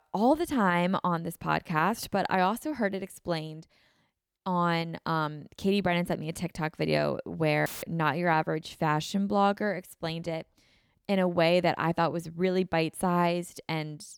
all the time on this podcast, but I also heard it explained on um, Katie Brennan sent me a TikTok video where not your average fashion blogger explained it. In a way that I thought was really bite-sized and